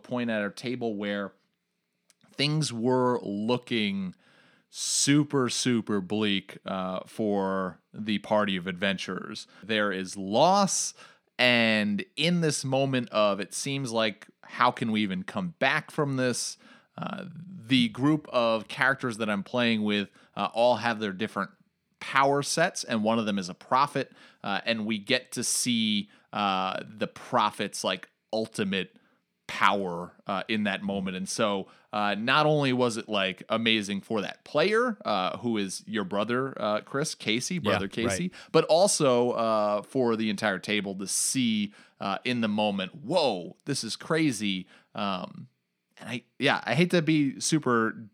point at our table where things were looking super super bleak uh, for the party of adventurers there is loss and in this moment of it seems like how can we even come back from this uh, the group of characters that i'm playing with uh, all have their different power sets, and one of them is a prophet. Uh, and we get to see uh, the prophet's like ultimate power uh, in that moment. And so, uh, not only was it like amazing for that player, uh, who is your brother, uh, Chris Casey, brother yeah, Casey, right. but also uh, for the entire table to see uh, in the moment, whoa, this is crazy. Um, I, yeah, I hate to be super